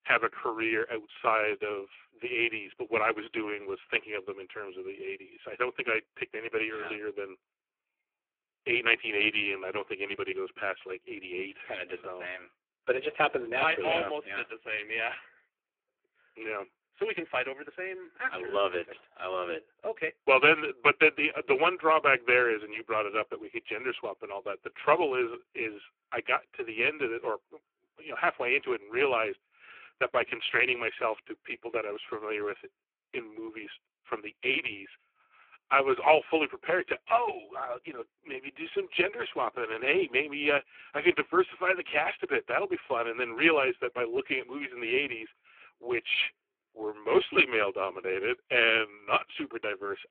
have a career outside of the 80s but what i was doing was thinking of them in terms of the 80s i don't think i picked anybody yeah. earlier than 1980 and I don't think anybody goes past like 88. kind of did so. the same but it just happens naturally I almost yeah. did the same yeah yeah so we can fight over the same actors, I love it I, I love it okay well then but the the the one drawback there is and you brought it up that we could gender swap and all that the trouble is is I got to the end of it or you know halfway into it and realized that by constraining myself to people that I was familiar with in movies from the 80s, i was all fully prepared to oh I'll, you know maybe do some gender swapping and hey maybe uh, i can diversify the cast a bit that'll be fun and then realize that by looking at movies in the 80s which were mostly male dominated and not super diverse